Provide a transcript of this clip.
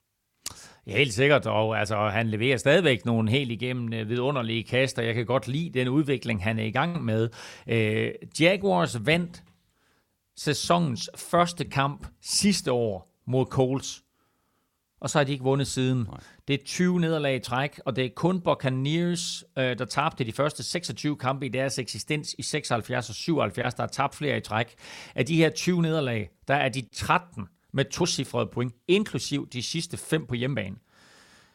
Ja Helt sikkert, og altså, han leverer stadigvæk nogen helt igennem vidunderlige kaster. Jeg kan godt lide den udvikling, han er i gang med. Jaguars vandt sæsonens første kamp sidste år mod Coles. Og så har de ikke vundet siden. Det er 20 nederlag i træk, og det er kun Buccaneers, der tabte de første 26 kampe i deres eksistens i 76 og 77, der har tabt flere i træk. Af de her 20 nederlag, der er de 13 med tosiffrede point, inklusiv de sidste fem på hjemmebane.